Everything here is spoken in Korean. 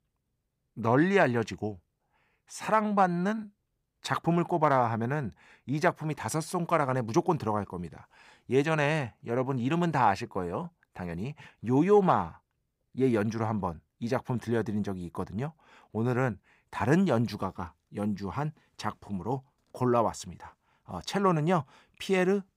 널리 알려지고 사랑받는. 작품을 꼽아라 하면은 이 작품이 다섯 손가락 안에 무조건 들어갈 겁니다. 예전에 여러분 이름은 다 아실 거예요. 당연히. 요요마의 연주로 한번 이 작품 들려드린 적이 있거든요. 오늘은 다른 연주가가 연주한 작품으로 골라왔습니다. 어, 첼로는요, 피에르